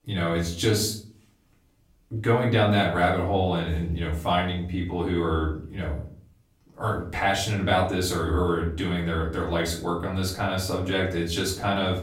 you know it's just. Going down that rabbit hole and, and you know finding people who are you know are passionate about this or who doing their their life's work on this kind of subject, it's just kind of